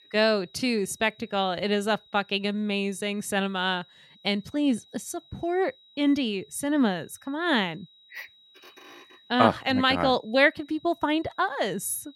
Go to Spectacle. It is a fucking amazing cinema. And please support indie cinemas. Come on. Uh, oh, and Michael, God. where can people find us?